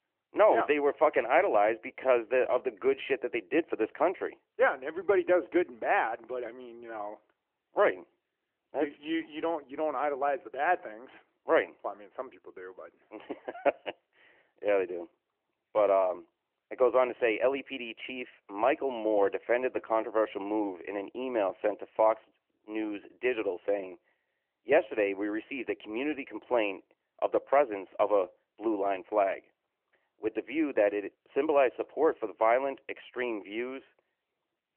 no, yeah. they were fucking idolized because the of the good shit that they did for this country, yeah, and everybody does good and bad, but I mean you know right. You, you, you, don't, you don't idolize the bad things. Right. Well, I mean, some people do, but. yeah, they do. But um, it goes on to say LEPD Chief Michael Moore defended the controversial move in an email sent to Fox News Digital, saying, Yesterday, we received a community complaint of the presence of a blue line flag, with the view that it symbolized support for the violent, extreme views,